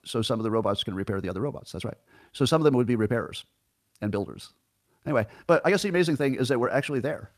so some of the robots can repair the other robots. That's right. So some of them would be repairers and builders. Anyway, but I guess the amazing thing is that we're actually there.